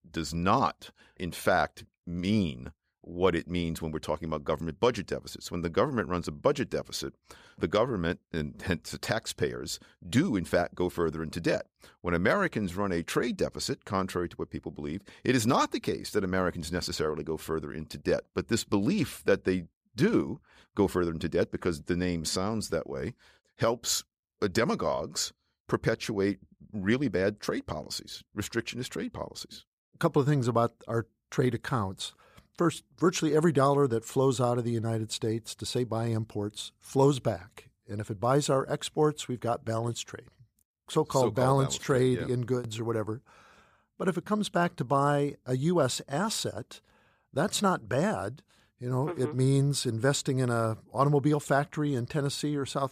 does not, in fact, mean what it means when we're talking about government budget deficits. When the government runs a budget deficit, the government and hence the taxpayers do, in fact, go further into debt. When Americans run a trade deficit, contrary to what people believe, it is not the case that Americans necessarily go further into debt. But this belief that they do go further into debt because the name sounds that way helps demagogues perpetuate really bad trade policies, restrictionist trade policies. A couple of things about our trade accounts first virtually every dollar that flows out of the united states to say buy imports flows back and if it buys our exports we've got balanced trade so called balanced balance trade yeah. in goods or whatever but if it comes back to buy a us asset that's not bad you know mm-hmm. it means investing in an automobile factory in tennessee or